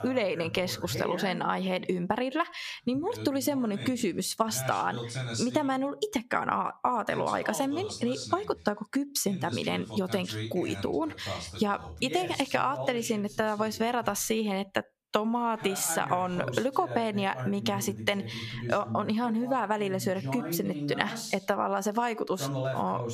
yleinen keskustelu sen aiheen ympärillä, niin mulle tuli semmoinen kysymys vastaan, mitä mä en ollut itsekään ajatellut aikaisemmin, eli vaikuttaako kypsentäminen jotenkin kuituun? Ja itse ehkä ajattelisin, että tämä voisi verrata siihen, että tomaatissa on lykopeenia, mikä sitten on ihan hyvää välillä syödä kypsennettynä, että tavallaan se vaikutus